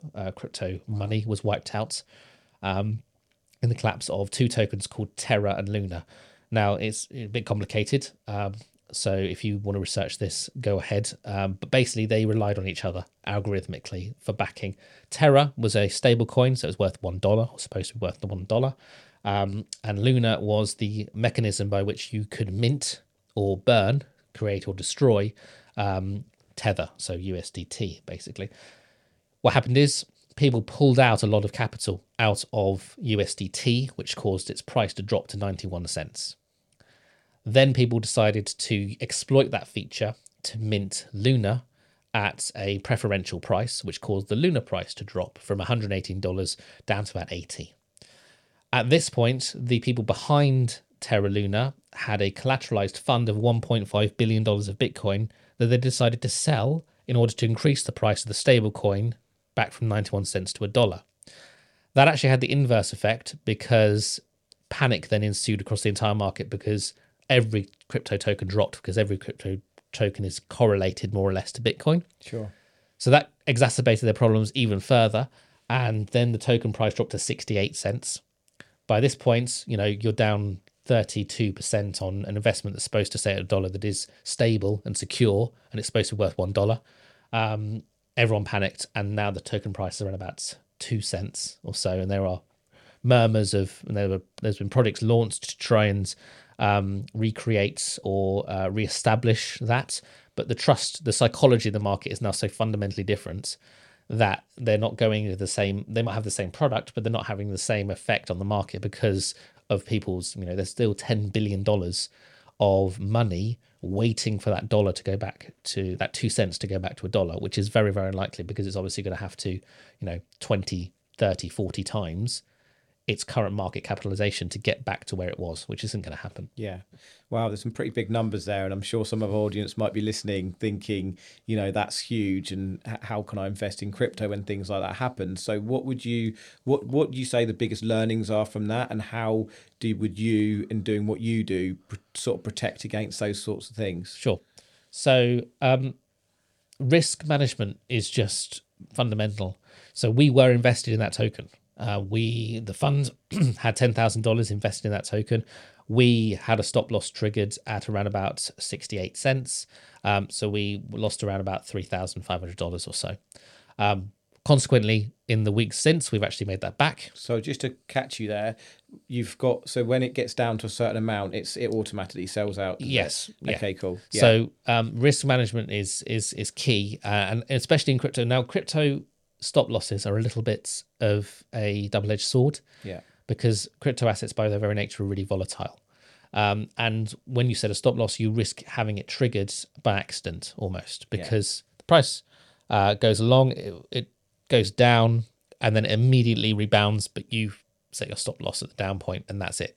crypto money was wiped out um, in the collapse of two tokens called Terra and Luna. Now, it's a bit complicated. Um, so, if you want to research this, go ahead. Um, but basically, they relied on each other algorithmically for backing. Terra was a stable coin, so it was worth $1, or supposed to be worth the $1. Um, and Luna was the mechanism by which you could mint or burn, create or destroy. Um, Tether, so USDT basically. What happened is people pulled out a lot of capital out of USDT, which caused its price to drop to 91 cents. Then people decided to exploit that feature to mint Luna at a preferential price, which caused the Luna price to drop from $118 down to about $80. At this point, the people behind Terra Luna had a collateralized fund of $1.5 billion of Bitcoin that they decided to sell in order to increase the price of the stablecoin back from 91 cents to a dollar that actually had the inverse effect because panic then ensued across the entire market because every crypto token dropped because every crypto token is correlated more or less to bitcoin sure so that exacerbated their problems even further and then the token price dropped to 68 cents by this point you know you're down 32% on an investment that's supposed to say at a dollar that is stable and secure and it's supposed to be worth one dollar um everyone panicked and now the token prices are around about two cents or so and there are murmurs of and there were, there's been products launched to try and um, recreate or uh, re-establish that but the trust the psychology of the market is now so fundamentally different that they're not going to the same they might have the same product but they're not having the same effect on the market because of people's, you know, there's still $10 billion of money waiting for that dollar to go back to that two cents to go back to a dollar, which is very, very unlikely because it's obviously going to have to, you know, 20, 30, 40 times. Its current market capitalization to get back to where it was, which isn't going to happen. Yeah, wow. There's some pretty big numbers there, and I'm sure some of our audience might be listening, thinking, you know, that's huge. And h- how can I invest in crypto when things like that happen? So, what would you, what, what do you say the biggest learnings are from that, and how do would you, in doing what you do, pr- sort of protect against those sorts of things? Sure. So, um, risk management is just fundamental. So, we were invested in that token. Uh, we the fund had ten thousand dollars invested in that token. We had a stop loss triggered at around about sixty eight cents. Um, so we lost around about three thousand five hundred dollars or so. Um, consequently, in the weeks since, we've actually made that back. So just to catch you there, you've got so when it gets down to a certain amount, it's it automatically sells out. Yes. Okay. Yeah. okay cool. Yeah. So um, risk management is is is key, uh, and especially in crypto. Now crypto. Stop losses are a little bit of a double edged sword yeah, because crypto assets, by their very nature, are really volatile. Um, and when you set a stop loss, you risk having it triggered by accident almost because yeah. the price uh, goes along, it, it goes down, and then it immediately rebounds. But you set your stop loss at the down point, and that's it,